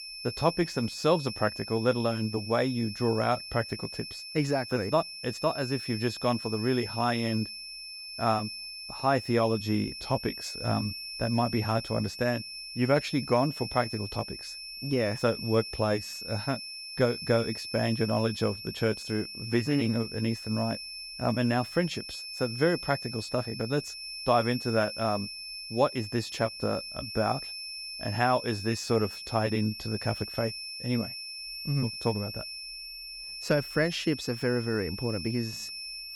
The topics themselves are practical, let alone the way you draw out practical tips. Exactly. So it's, not, it's not as if you've just gone for the really high end, um, high theology topics um, that might be hard to understand. You've actually gone for practical topics. Yeah. So, workplace, uh, go go expand your knowledge of the church through visiting yeah. an Eastern Rite, um, and now friendships. So, very practical stuff here. But let's dive into that. Um, what is this chapter about? And how is this sort of tied into the Catholic faith anyway? Mm-hmm. Talk, talk about that so friendships are very, very important because